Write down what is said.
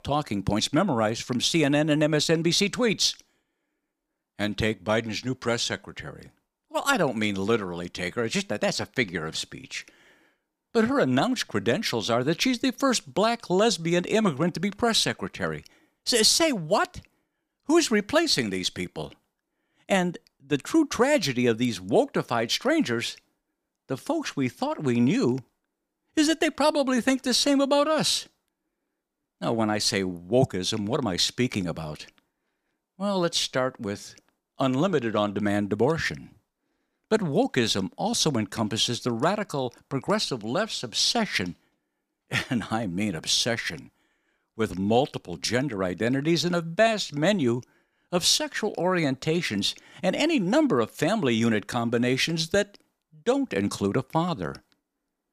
talking points memorized from CNN and MSNBC tweets, and take Biden's new press secretary? Well, I don't mean literally take her; it's just that that's a figure of speech. But her announced credentials are that she's the first black lesbian immigrant to be press secretary. Say what? Who's replacing these people? And the true tragedy of these woke strangers, the folks we thought we knew, is that they probably think the same about us. Now when I say wokism, what am I speaking about? Well, let's start with unlimited on demand abortion. But wokeism also encompasses the radical progressive left's obsession and I mean obsession with multiple gender identities and a vast menu of sexual orientations and any number of family unit combinations that don't include a father